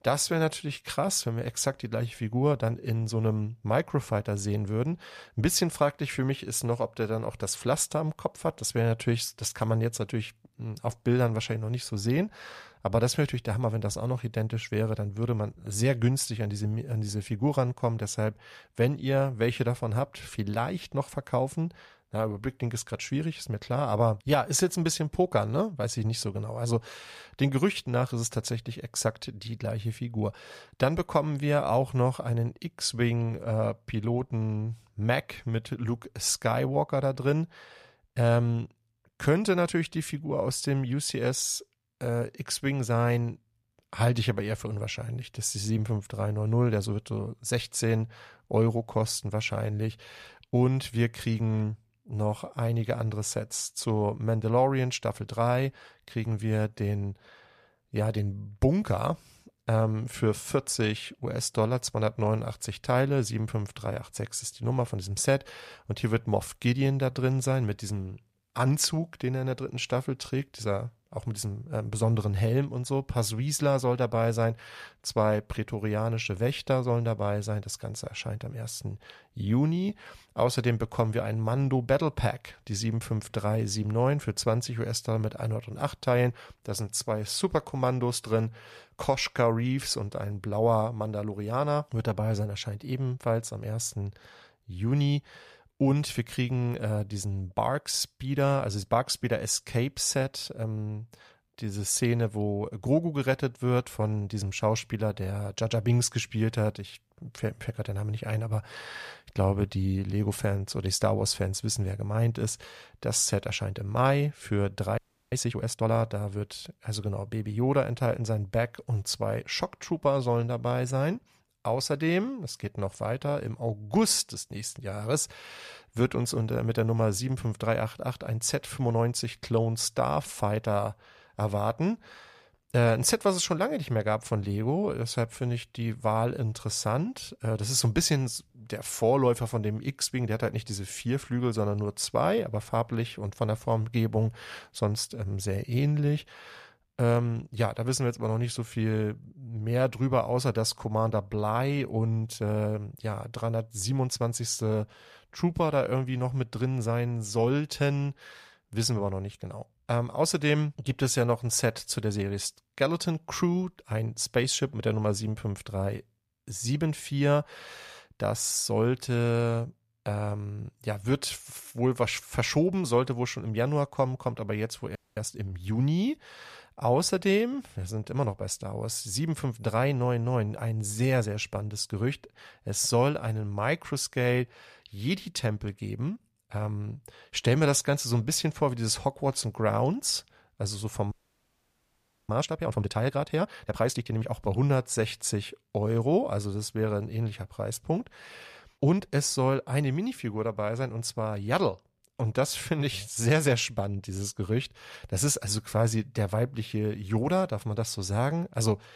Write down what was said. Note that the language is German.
Das wäre natürlich krass, wenn wir exakt die gleiche Figur dann in so einem Microfighter sehen würden. Ein bisschen fraglich für mich ist noch, ob der dann auch das Pflaster am Kopf hat. Das wäre natürlich, das kann man jetzt natürlich auf Bildern wahrscheinlich noch nicht so sehen. Aber das wäre natürlich der Hammer, wenn das auch noch identisch wäre, dann würde man sehr günstig an diese, an diese Figur rankommen. Deshalb, wenn ihr welche davon habt, vielleicht noch verkaufen. Na, ja, über Bricklink ist gerade schwierig, ist mir klar. Aber ja, ist jetzt ein bisschen Poker, ne? Weiß ich nicht so genau. Also den Gerüchten nach ist es tatsächlich exakt die gleiche Figur. Dann bekommen wir auch noch einen X-Wing-Piloten-Mac äh, mit Luke Skywalker da drin. Ähm, könnte natürlich die Figur aus dem UCS. Uh, X-Wing sein, halte ich aber eher für unwahrscheinlich. Das ist die 75390, der so wird so 16 Euro kosten wahrscheinlich und wir kriegen noch einige andere Sets. Zur Mandalorian Staffel 3 kriegen wir den ja, den Bunker ähm, für 40 US-Dollar, 289 Teile, 75386 ist die Nummer von diesem Set und hier wird Moff Gideon da drin sein mit diesem Anzug, den er in der dritten Staffel trägt, dieser auch mit diesem äh, besonderen Helm und so. Paz soll dabei sein. Zwei prätorianische Wächter sollen dabei sein. Das Ganze erscheint am 1. Juni. Außerdem bekommen wir ein Mando Battle Pack. Die 75379 für 20 US-Dollar mit 108 Teilen. Da sind zwei Superkommandos drin. Koshka Reeves und ein blauer Mandalorianer wird dabei sein. Erscheint ebenfalls am 1. Juni. Und wir kriegen äh, diesen Barkspeeder, also das Barkspeeder Escape Set, ähm, diese Szene, wo Grogu gerettet wird von diesem Schauspieler, der Jaja Bings gespielt hat. Ich fände gerade der Name nicht ein, aber ich glaube, die Lego-Fans oder die Star Wars-Fans wissen, wer gemeint ist. Das Set erscheint im Mai für 30 US-Dollar. Da wird, also genau, Baby Yoda enthalten sein. Back und zwei Shock Trooper sollen dabei sein außerdem, es geht noch weiter, im August des nächsten Jahres wird uns unter, mit der Nummer 75388 ein Z95 Clone Starfighter erwarten. Ein Set, was es schon lange nicht mehr gab von Lego, deshalb finde ich die Wahl interessant. Das ist so ein bisschen der Vorläufer von dem X-Wing, der hat halt nicht diese vier Flügel, sondern nur zwei, aber farblich und von der Formgebung sonst sehr ähnlich. Ähm, ja, da wissen wir jetzt aber noch nicht so viel mehr drüber, außer dass Commander Bly und äh, ja 327. Trooper da irgendwie noch mit drin sein sollten, wissen wir aber noch nicht genau. Ähm, außerdem gibt es ja noch ein Set zu der Serie, Skeleton Crew, ein Spaceship mit der Nummer 75374. Das sollte ähm, ja wird wohl verschoben, sollte wohl schon im Januar kommen, kommt aber jetzt wohl erst im Juni außerdem, wir sind immer noch bei Star Wars, 75399, ein sehr, sehr spannendes Gerücht. Es soll einen Microscale Jedi Tempel geben. Ähm, Stellen wir das Ganze so ein bisschen vor wie dieses Hogwarts and Grounds. Also so vom Maßstab her und vom Detailgrad her. Der Preis liegt hier nämlich auch bei 160 Euro. Also das wäre ein ähnlicher Preispunkt. Und es soll eine Minifigur dabei sein und zwar Yaddle. Und das finde ich sehr, sehr spannend, dieses Gerücht. Das ist also quasi der weibliche Yoda, darf man das so sagen? Also,